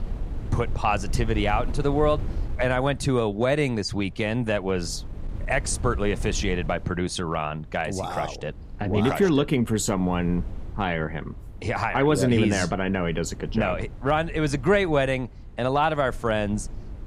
put positivity out into the world and I went to a wedding this weekend that was expertly officiated by producer Ron. Guys, wow. he crushed it. I wow. mean, crushed if you're it. looking for someone, hire him. Yeah, hire I wasn't yeah, even there, but I know he does a good job. No, he, Ron, it was a great wedding, and a lot of our friends,